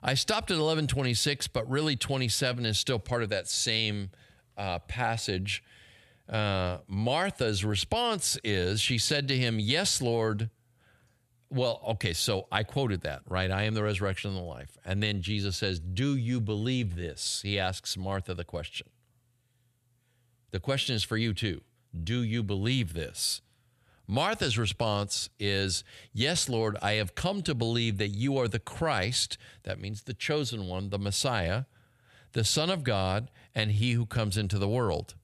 i stopped at 1126 but really 27 is still part of that same uh, passage uh, martha's response is she said to him yes lord well, okay, so I quoted that, right? I am the resurrection and the life. And then Jesus says, Do you believe this? He asks Martha the question. The question is for you too. Do you believe this? Martha's response is Yes, Lord, I have come to believe that you are the Christ. That means the chosen one, the Messiah, the Son of God, and he who comes into the world.